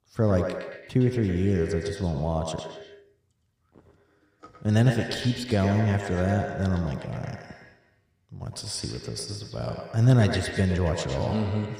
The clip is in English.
for like two or three years i just won't watch it and then if it keeps going after that then i'm like all right Want to see what this is about, and then I just binge watch it all.